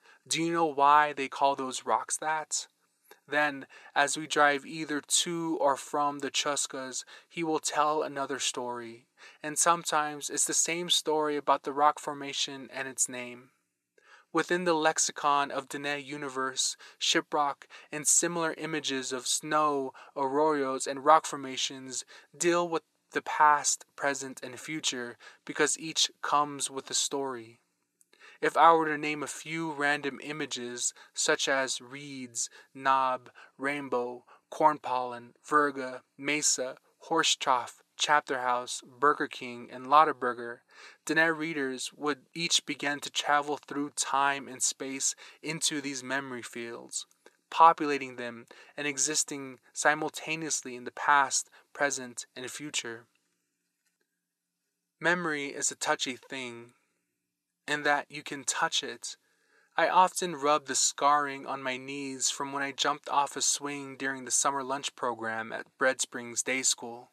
"Do you know why they call those rocks that?" Then as we drive either to or from the Chuskas, he will tell another story, and sometimes it's the same story about the rock formation and its name. Within the lexicon of Dene universe, shiprock and similar images of snow, aurorios, and rock formations deal with the past, present and future because each comes with a story. If I were to name a few random images, such as reeds, knob, rainbow, corn pollen, verga, mesa, horse trough, chapter house, burger king, and lotter burger, readers would each begin to travel through time and space into these memory fields, populating them and existing simultaneously in the past, present, and future. Memory is a touchy thing. And that you can touch it, I often rub the scarring on my knees from when I jumped off a swing during the summer lunch program at Bread Springs Day School.